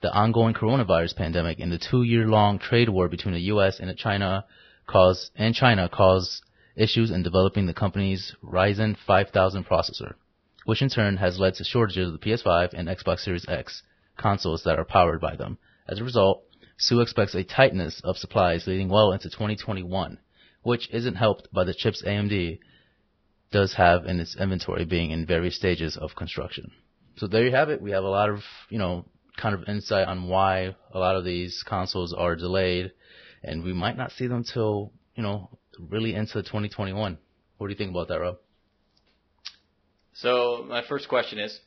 the ongoing coronavirus pandemic and the two-year-long trade war between the U.S. and China cause and China caused issues in developing the company's Ryzen five thousand processor, which in turn has led to shortages of the PS five and Xbox Series X consoles that are powered by them. As a result, Su expects a tightness of supplies leading well into twenty twenty one. Which isn't helped by the chips AMD does have in its inventory being in various stages of construction. So there you have it. We have a lot of, you know, kind of insight on why a lot of these consoles are delayed and we might not see them till, you know, really into 2021. What do you think about that, Rob? So my first question is